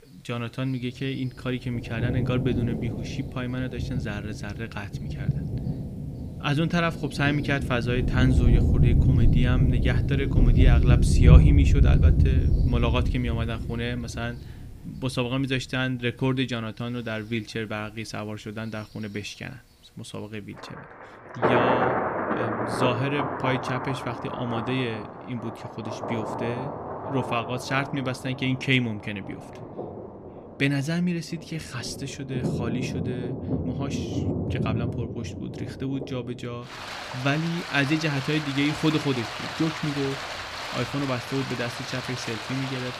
جاناتان میگه که این کاری که میکردن انگار بدون بیهوشی پای من رو داشتن ذره ذره قطع میکردن از اون طرف خب سعی میکرد فضای تنز و یه خورده کمدی هم نگه داره کمدی اغلب سیاهی میشد البته ملاقات که میامدن خونه مثلا مسابقه میذاشتن رکورد جاناتان رو در ویلچر برقی سوار شدن در خونه بشکنن مسابقه ویلچر بدن یا ظاهر پای چپش وقتی آماده این بود که خودش بیفته رفقات شرط میبستن که این کی ممکنه بیفته به نظر میرسید که خسته شده خالی شده موهاش که قبلا پرپشت بود ریخته بود جا به جا ولی از یه جهت های دیگه خود خودش بود جوک میگفت آیفون رو بسته بود به دست چپش سلفی